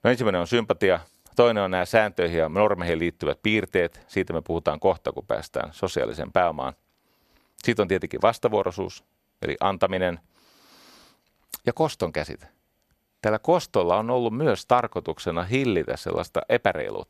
No ensimmäinen on sympatia, Toinen on nämä sääntöihin ja normeihin liittyvät piirteet. Siitä me puhutaan kohta, kun päästään sosiaaliseen pääomaan. Siitä on tietenkin vastavuoroisuus, eli antaminen ja koston käsite. Tällä kostolla on ollut myös tarkoituksena hillitä sellaista